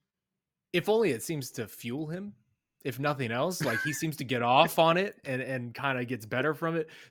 If only it seems to fuel him. If nothing else, like he seems to get off on it and, and kind of gets better from it.